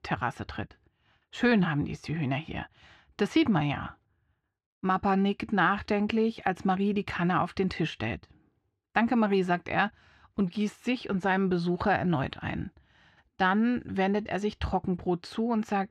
Terrasse tritt. Schön haben dies die Hühner hier. Das sieht man ja. Mappa nickt nachdenklich, als Marie die Kanne auf den Tisch stellt. Danke, Marie, sagt er, und gießt sich und seinem Besucher erneut ein. Dann wendet er sich trockenbrot zu und